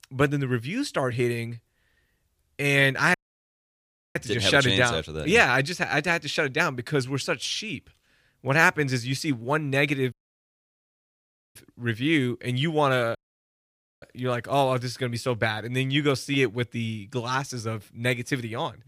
but then the reviews start hitting and i had to just have shut a it down after that. yeah i just I had to shut it down because we're such sheep what happens is you see one negative review and you want to you're like oh, oh this is gonna be so bad and then you go see it with the glasses of negativity on